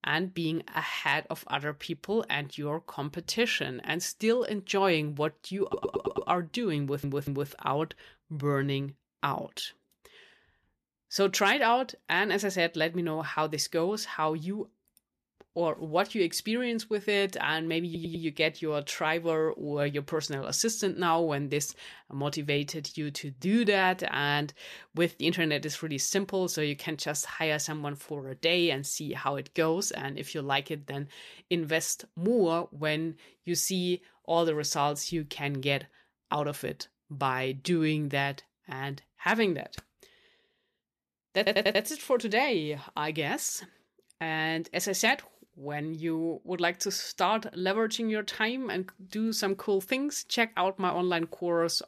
and being ahead of other people and your competition and still enjoying what you are doing without burning out. So try it out. And as I said, let me know how this goes, how you or what you experience with it, and maybe you get your driver or your personal assistant now when this motivated you to do that. And with the internet, it's really simple, so you can just hire someone for a day and see how it goes. And if you like it, then invest more when you see all the results you can get out of it by doing that and having that. That's it for today, I guess. And as I said, when you would like to start leveraging your time and do some cool things, check out my online course